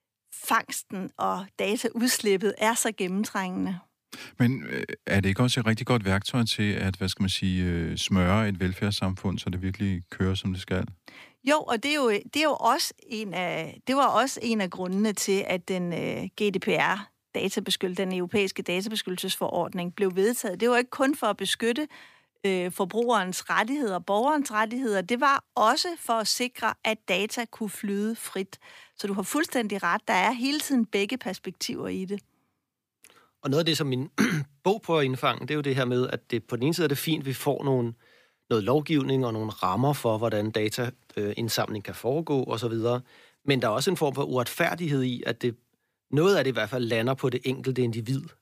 og dataudslippet er så gennemtrængende. Men er det ikke også et rigtig godt værktøj til at hvad skal man sige smøre et velfærdssamfund så det virkelig kører som det skal? Jo, og det, er jo, det, er jo også en af, det var også en af grundene til at den øh, GDPR-databeskyttelse, den europæiske databeskyttelsesforordning blev vedtaget. Det var ikke kun for at beskytte øh, forbrugerens rettigheder, og borgerens rettigheder, det var også for at sikre at data kunne flyde frit. Så du har fuldstændig ret, der er hele tiden begge perspektiver i det. Og noget af det som min bog på at indfange, det er jo det her med, at det på den ene side er det fint, at vi får nogle, noget lovgivning og nogle rammer for, hvordan dataindsamling øh, kan foregå osv. Men der er også en form for uretfærdighed i, at det noget af det i hvert fald lander på det enkelte individ.